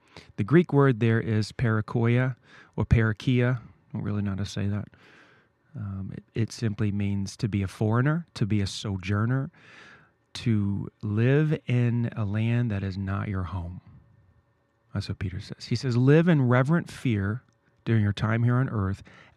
The Greek word there is parakoya or parakia. I don't really know how to say that. Um, it, it simply means to be a foreigner, to be a sojourner, to live in a land that is not your home. That's what Peter says. He says, live in reverent fear during your time here on earth